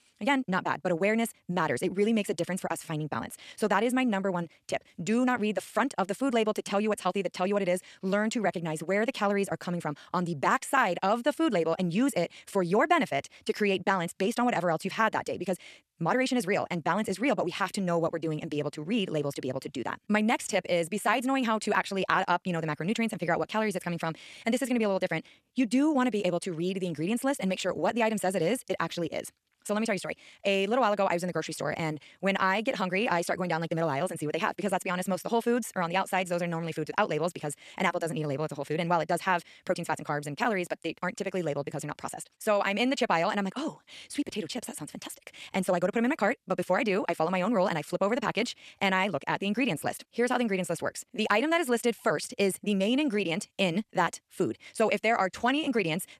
Again, not bad, but awareness matters. It really makes a difference for us finding balance. So, that is my number one. Tip, do not read the front of the food label to tell you what's healthy, that tell you what it is. Learn to recognize where the calories are coming from on the back side of the food label and use it for your benefit to create balance based on whatever else you've had that day. Because Moderation is real and balance is real, but we have to know what we're doing and be able to read labels to be able to do that. My next tip is besides knowing how to actually add up, you know, the macronutrients and figure out what calories it's coming from, and this is going to be a little different. You do want to be able to read the ingredients list and make sure what the item says it is, it actually is. So let me tell you a story. A little while ago, I was in the grocery store, and when I get hungry, I start going down like the middle aisles and see what they have. Because let's be honest, most of the whole foods are on the outsides. Those are normally foods without labels because an apple doesn't need a label, it's a whole food. And while it does have proteins, fats, and carbs and calories, but they aren't typically labeled because they're not processed. So I'm in the chip aisle and I'm like, oh, Sweet potato chips, that sounds fantastic. And so I go to put them in my cart, but before I do, I follow my own rule and I flip over the package and I look at the ingredients list. Here's how the ingredients list works the item that is listed first is the main ingredient in that. Food. So if there are 20 ingredients,